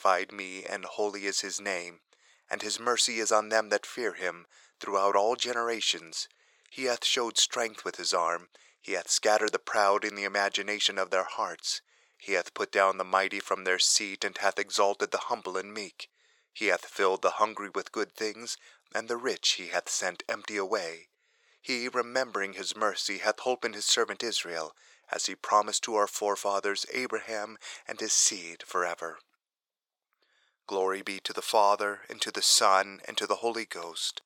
me and holy is his name and his mercy is on them that fear him throughout all generations he hath showed strength with his arm he hath scattered the proud in the imagination of their hearts he hath put down the mighty from their seat and hath exalted the humble and meek he hath filled the hungry with good things and the rich he hath sent empty away. He, remembering his mercy, hath hope in his servant Israel, as he promised to our forefathers Abraham and his seed for ever. Glory be to the Father, and to the Son, and to the Holy Ghost,